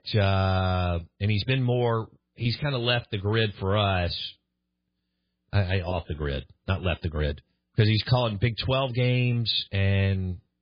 uh and he's been more he's kind of left the grid for us I, I off the grid not left the grid because he's calling big 12 games and